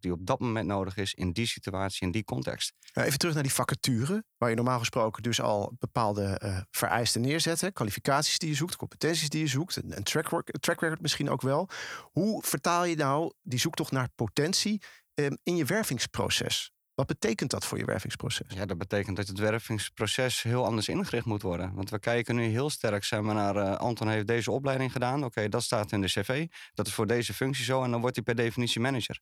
die op dat moment nodig is in die situatie, in die context. Even terug naar die vacature, waar je normaal gesproken dus al bepaalde vereisten neerzet. Kwalificaties die je zoekt, competenties die je zoekt en track record, track record misschien ook wel. Hoe vertaal je nou die zoektocht naar potentie in je wervingsproces? Wat betekent dat voor je wervingsproces? Ja, dat betekent dat het wervingsproces heel anders ingericht moet worden. Want we kijken nu heel sterk naar uh, Anton: heeft deze opleiding gedaan? Oké, okay, dat staat in de CV. Dat is voor deze functie zo. En dan wordt hij per definitie manager.